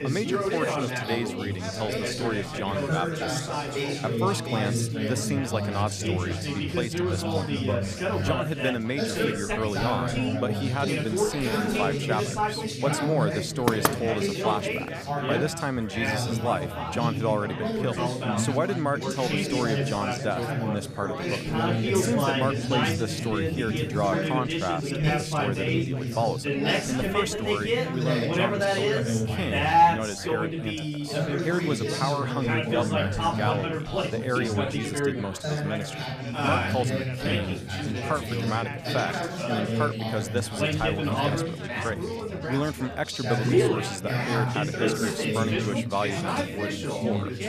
A major portion of today's reading tells the story of John the Baptist's death. At first glance, this seems like an odd story to be placed at this point in the book. John had been a major figure early on, but he hadn't been seen in five chapters. What's more, this story is told as a flashback. By this time in Jesus' life, John had already been killed. So, why did Mark tell the story of John's death in this part of the book? It seems that Mark placed this story here to draw a contrast with the story that immediately follows it. In the first story, we learn that John was killed by a king known as Herod Antipas. Herod was a power hungry governor in Galilee, the area where Jesus did most of his ministry. Mark calls him a king, in part for dramatic effect, and in part because this was a title he desperately craved. We learn from extra biblical sources that Herod had a history of spurning Jewish values and exploiting the poor.